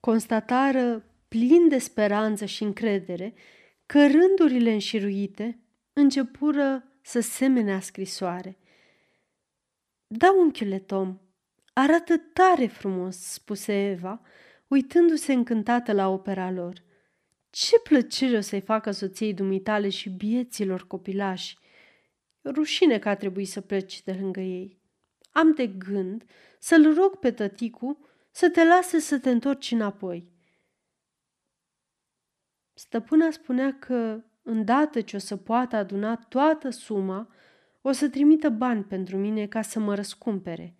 constatară plin de speranță și încredere că rândurile înșiruite începură să semenea scrisoare. Da, unchiule Tom, arată tare frumos, spuse Eva, uitându-se încântată la opera lor. Ce plăcere o să-i facă soției dumitale și bieților copilași! Rușine că a trebuit să pleci de lângă ei. Am de gând să-l rog pe tăticul să te lase să te întorci înapoi. Stăpâna spunea că, în îndată ce o să poată aduna toată suma, o să trimită bani pentru mine ca să mă răscumpere,